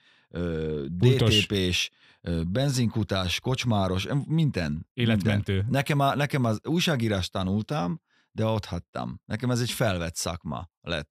Hultos. DTP-s, benzinkutás, kocsmáros, minden. Életmentő. Nekem, a, nekem az újságírást tanultam, de adhattam. Nekem ez egy felvett szakma lett,